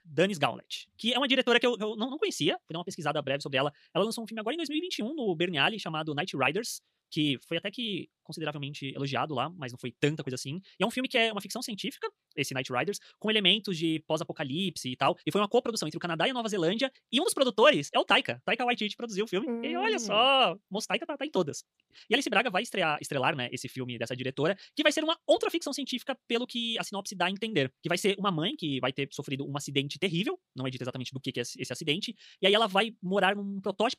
Dennis Gauntlet, que é uma diretora que eu, eu não, não conhecia. Fui dar uma pesquisada breve sobre ela. Ela lançou um filme agora em 2021, no Berniale, chamado Night Riders, que foi até que consideravelmente elogiado lá, mas não foi tanta coisa assim. E é um filme que é uma ficção científica, esse Knight Riders, com elementos de pós-apocalipse e tal. E foi uma coprodução entre o Canadá e a Nova Zelândia. E um dos produtores é o Taika, Taika Waititi produziu o filme. Hum. E olha só, mostaica tá, tá em todas. E Alice Braga vai estrear estrelar né, esse filme dessa diretora, que vai ser uma outra ficção científica, pelo que a sinopse dá a entender. Que vai ser uma mãe que vai ter sofrido um acidente terrível, não é dito exatamente do que, que é esse acidente, e aí ela vai morar num